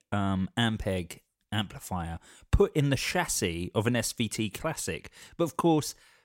um Ampeg amplifier put in the chassis of an SVT classic. But of course